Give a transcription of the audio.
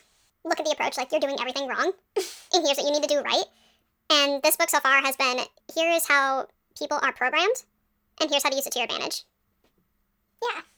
look at the approach like you're doing everything wrong. and here's what you need to do right. And this book so far has been here's how people are programmed and here's how to use it to your advantage. Yeah,